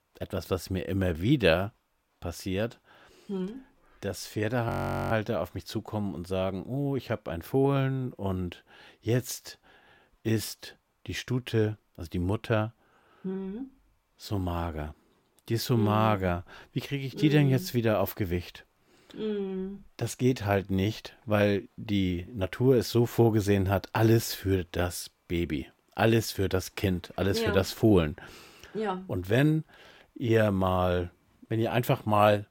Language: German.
etwas was mir immer wieder passiert hm. dass pferdehalter auf mich zukommen und sagen oh ich habe ein fohlen und jetzt ist die stute also die mutter hm. So mager, die ist so mhm. mager. Wie kriege ich die mhm. denn jetzt wieder auf Gewicht? Mhm. Das geht halt nicht, weil die Natur es so vorgesehen hat, alles für das Baby, alles für das Kind, alles ja. für das Fohlen. Ja. Und wenn ihr mal, wenn ihr einfach mal